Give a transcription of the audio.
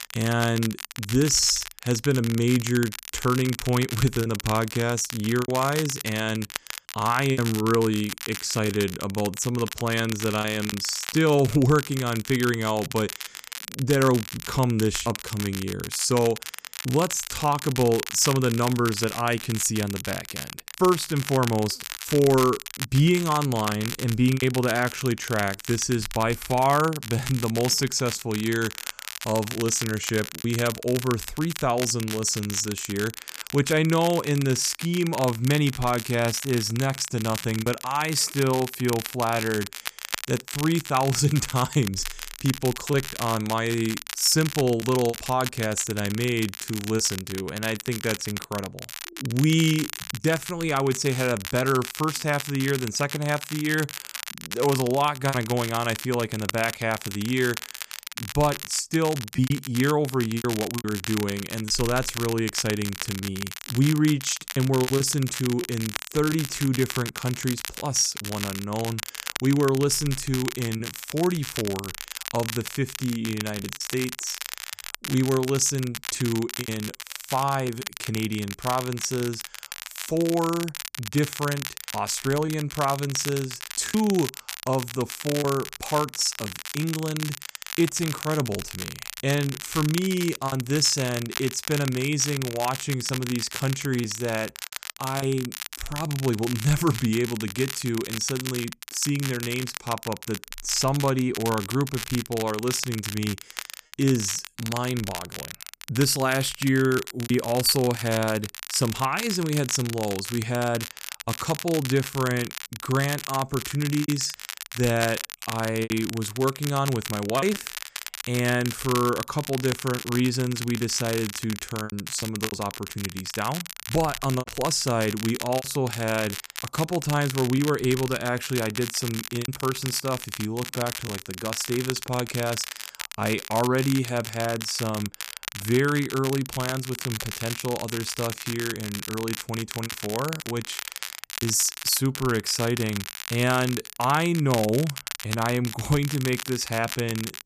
and this has been a major turning point within the podcast year-wise. And I am really excited about some of the plans that I am still working on figuring out, but that will come this upcoming year. So, let's talk about some of the numbers that I can see on the back end. First and foremost, for being online and being able to actually track, this is by far been the most successful year. Of listenership. We have over 3,000 listens this year, which I know in the scheme of many podcasts is next to nothing, but I still feel flattered that 3,000 times people clicked on my simple little podcast that I made to listen to. And I think that's incredible. We definitely, I would say, had a better first half of the year than second half of the year. There was a lot kind of going on, I feel like, in the back half of the year. But still, beat year over year what we were doing. And so that's really exciting to me. We reached and were listened to in 32 different countries plus one unknown. We were listened to in 44 of the 50 United States. We were listened to in five Canadian provinces, four different Australian provinces, two of the four parts of England. It's incredible to me. And for me on this end, it's been amazing watching some of these countries that I probably will never be able to get to and suddenly seeing their names pop up that somebody or a group of people are listening to me is mind boggling. This last year, we also had some highs and we had some lows. We had a couple different grant opportunities that i was working on with my wife and for a couple different reasons we decided to turn some of those opportunities down but on the plus side we also had a couple times where we were able to actually i did some in-person stuff if you look back to like the gus davis podcast i already have had some very early plans with some potential other stuff here in early 2024 which is super exciting and i know and I am going to make this happen